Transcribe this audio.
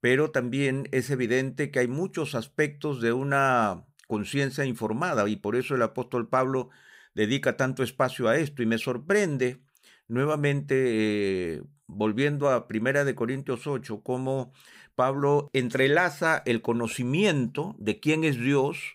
pero también es evidente que hay muchos aspectos de una conciencia informada y por eso el apóstol Pablo dedica tanto espacio a esto. Y me sorprende nuevamente, eh, volviendo a 1 Corintios 8, cómo Pablo entrelaza el conocimiento de quién es Dios,